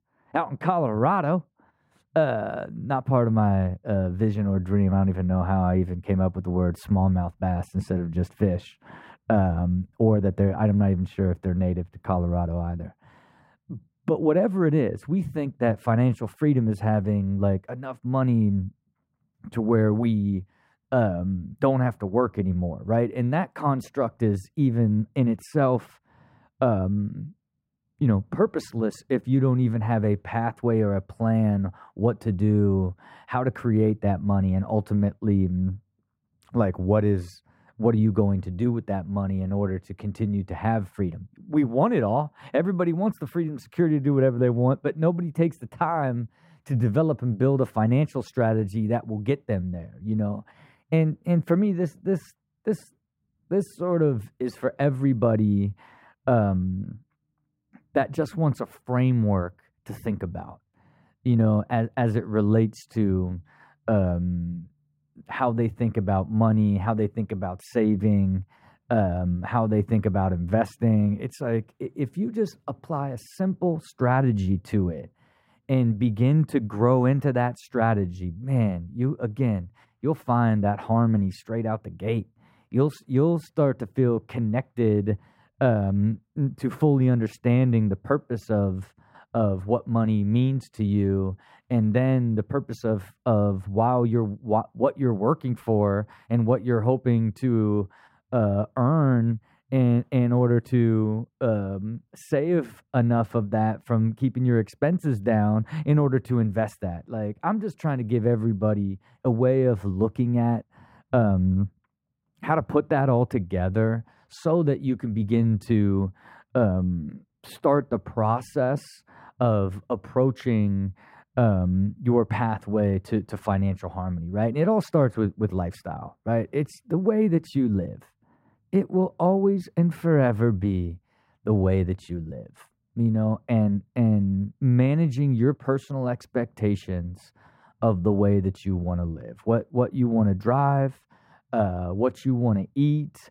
out in Colorado. Uh, not part of my uh, vision or dream. I don't even know how I even came up with the word smallmouth bass instead of just fish. Um, or that they're, I'm not even sure if they're native to Colorado either. But whatever it is, we think that financial freedom is having like enough money to where we um, don't have to work anymore, right? And that construct is even in itself. Um, you know, purposeless if you don't even have a pathway or a plan, what to do, how to create that money, and ultimately, like, what is what are you going to do with that money in order to continue to have freedom? We want it all. Everybody wants the freedom, security to do whatever they want, but nobody takes the time to develop and build a financial strategy that will get them there. You know, and and for me, this this this this sort of is for everybody. Um, that just wants a framework to think about, you know, as, as it relates to um, how they think about money, how they think about saving, um, how they think about investing. It's like if you just apply a simple strategy to it and begin to grow into that strategy, man. You again, you'll find that harmony straight out the gate. You'll you'll start to feel connected. Um, to fully understanding the purpose of of what money means to you, and then the purpose of of while you're what you're working for and what you're hoping to uh, earn in in order to um, save enough of that from keeping your expenses down in order to invest that. Like I'm just trying to give everybody a way of looking at. Um, how to put that all together so that you can begin to um, start the process of approaching um, your pathway to, to financial harmony right and it all starts with with lifestyle right it's the way that you live it will always and forever be the way that you live you know and and managing your personal expectations of the way that you want to live, what what you want to drive, uh, what you want to eat,